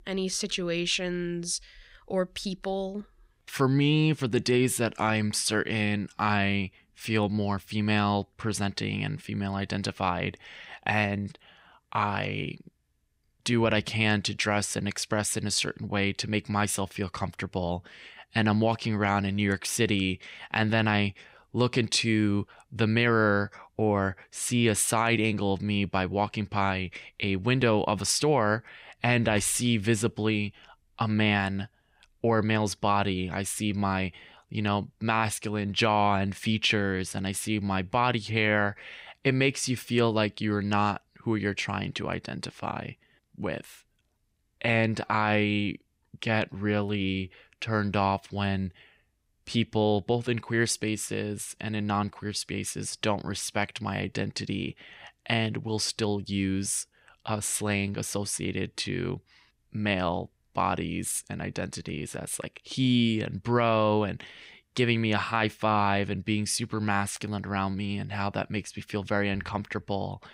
Any situations or people? For me, for the days that I'm certain, I feel more female presenting and female identified, and I do what i can to dress and express in a certain way to make myself feel comfortable and i'm walking around in new york city and then i look into the mirror or see a side angle of me by walking by a window of a store and i see visibly a man or a male's body i see my you know masculine jaw and features and i see my body hair it makes you feel like you're not who you're trying to identify with and I get really turned off when people both in queer spaces and in non-queer spaces don't respect my identity and will still use a slang associated to male bodies and identities as like he and bro and giving me a high five and being super masculine around me and how that makes me feel very uncomfortable